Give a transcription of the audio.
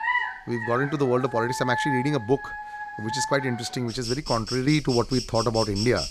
uh, we've got into the world of politics. I'm actually reading a book, which is quite interesting, which is very contrary to what we thought about India.